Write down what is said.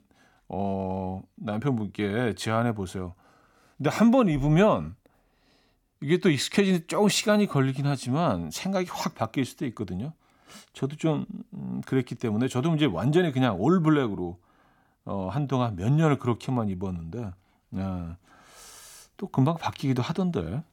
어~ 남편분께 제안해 보세요. 근데 한번 입으면 이게 또 익숙해지는데 조금 시간이 걸리긴 하지만 생각이 확 바뀔 수도 있거든요. 저도 좀, 그랬기 때문에. 저도 이제 완전히 그냥 올 블랙으로, 어, 한동안 몇 년을 그렇게만 입었는데, 야, 또 금방 바뀌기도 하던데, 음.